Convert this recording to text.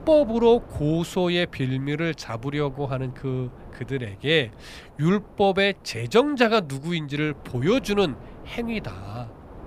고소의 빌미를 잡으려고 하는 그, 그들에게 율법의 재정자가 누구인지를 보여주는 행위다. 음.